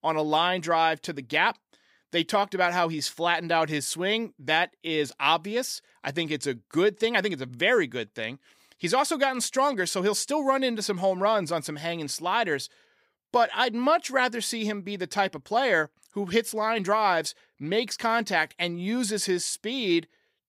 on a line drive to the gap. They talked about how he's flattened out his swing. That is obvious. I think it's a good thing. I think it's a very good thing. He's also gotten stronger, so he'll still run into some home runs on some hanging sliders. But I'd much rather see him be the type of player who hits line drives, makes contact, and uses his speed